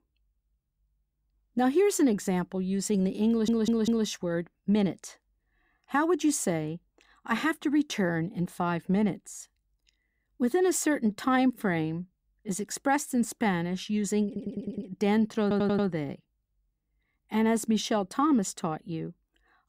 Now here's an example using the English word minute. How would you say, I have to return in five minutes? Within a certain time frame, is expressed in Spanish using dentro de. And as Michelle Thomas taught you,